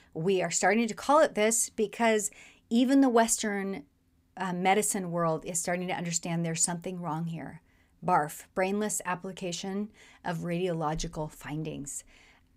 We are starting to call it this because even the Western uh, medicine world is starting to understand there's something wrong here. BARF, brainless application of radiological findings.